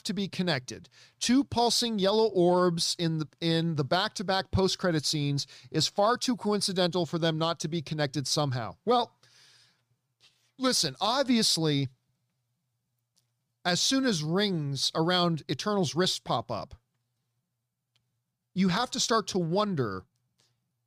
to be connected. Two pulsing yellow orbs in the in the back-to-back post-credit scenes is far too coincidental for them not to be connected somehow. Well, listen, obviously, as soon as rings around Eternal's wrist pop up you have to start to wonder